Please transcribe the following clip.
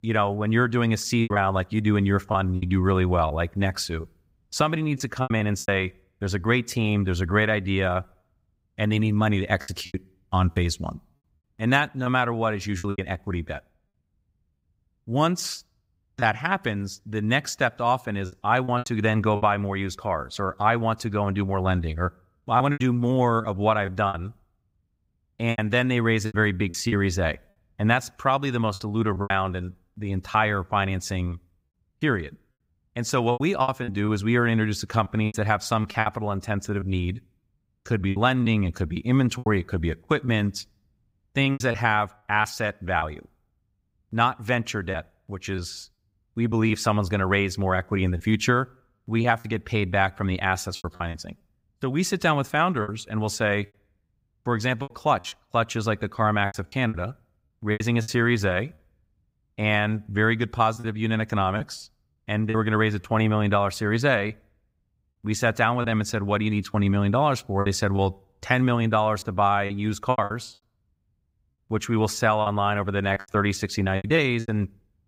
You know, when you're doing a seed round like you do in your fund and you do really well, like Nexu, somebody needs to come in and say, there's a great team, there's a great idea and they need money to execute on phase one. And that no matter what is usually an equity bet. Once that happens, the next step often is I want to then go buy more used cars, or I want to go and do more lending, or I want to do more of what I've done. And then they raise a very big series A. And that's probably the most elusive round in the entire financing period. And so what we often do is we are introduced to companies that have some capital intensive need. Could be lending, it could be inventory, it could be equipment, things that have asset value. Not venture debt, which is, we believe someone's going to raise more equity in the future. We have to get paid back from the assets we're financing. So we sit down with founders and we'll say, for example, Clutch. Clutch is like the CarMax of Canada, raising a Series A and very good positive unit economics. And they were going to raise a $20 million Series A. We sat down with them and said, What do you need $20 million for? They said, Well, $10 million to buy used cars. Which we will sell online over the next 30, 60, 90 days, and